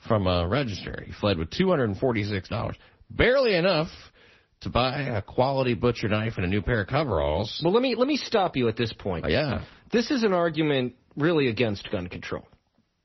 from a register. He fled with $246, barely enough to buy a quality butcher knife and a new pair of coveralls. Well, let me let me stop you at this point. Uh, yeah. This is an argument really against gun control.